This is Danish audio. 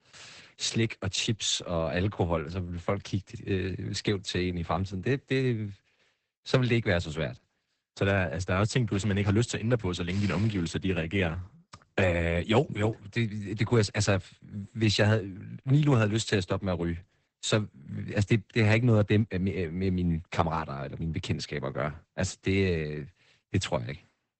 slik og chips og alkohol, så vil folk kigge øh, skævt til en i fremtiden. Det, det, så vil det ikke være så svært. Så der, altså, der, er også ting, du simpelthen ikke har lyst til at ændre på, så længe dine omgivelser de reagerer? Øh, jo, jo. Det, det kunne jeg, altså, hvis jeg havde, Nilo havde lyst til at stoppe med at ryge, så altså, det, det, har ikke noget at med, mine kammerater eller mine bekendtskaber at gøre. Altså, det, det tror jeg ikke.